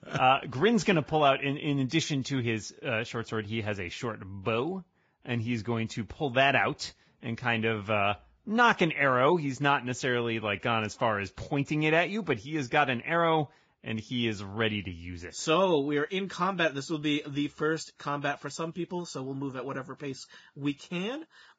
uh, grin's gonna pull out in, in addition to his uh, short sword he has a short bow and he's going to pull that out and kind of uh, knock an arrow he's not necessarily like gone as far as pointing it at you but he has got an arrow and he is ready to use it so we are in combat this will be the first combat for some people so we'll move at whatever pace we can